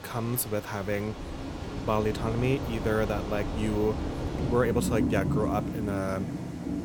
comes with having bodily autonomy either that like you were able to like yeah grow up in a